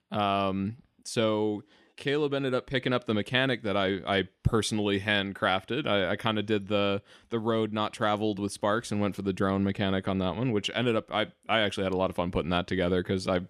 Um, so. Caleb ended up picking up the mechanic that I I personally handcrafted. I, I kind of did the the road not traveled with Sparks and went for the drone mechanic on that one, which ended up I, I actually had a lot of fun putting that together because I